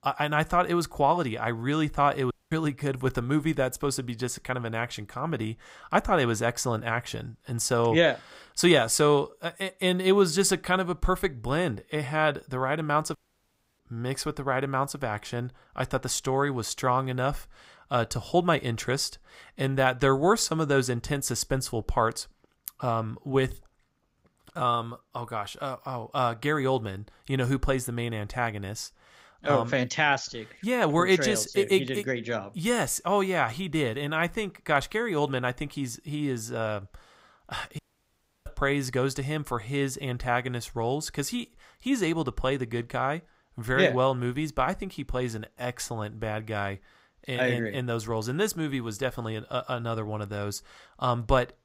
and I thought it was quality. I really thought it was really good with a movie that's supposed to be just kind of an action comedy. I thought it was excellent action, and so yeah, so yeah, so and it was just a kind of a perfect blend. It had the right amounts of mixed with the right amounts of action. I thought the story was strong enough. Uh, to hold my interest, and that there were some of those intense, suspenseful parts um, with, um, oh gosh, uh, oh uh, Gary Oldman, you know who plays the main antagonist? Oh, um, fantastic! Yeah, where he it just he did a great it, job. Yes, oh yeah, he did, and I think, gosh, Gary Oldman, I think he's he is, uh, enough praise goes to him for his antagonist roles because he he's able to play the good guy very yeah. well in movies, but I think he plays an excellent bad guy. In, in, in those roles and this movie was definitely an, a, another one of those um, but